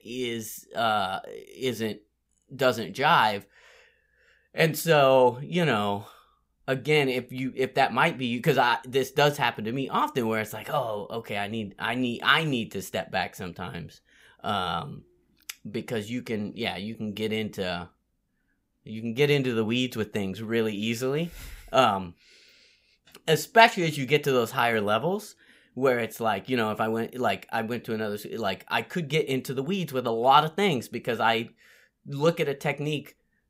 is uh isn't doesn't jive and so you know again if you if that might be because i this does happen to me often where it's like oh okay i need i need i need to step back sometimes um because you can yeah you can get into you can get into the weeds with things really easily, um, especially as you get to those higher levels, where it's like you know if I went like I went to another like I could get into the weeds with a lot of things because I look at a technique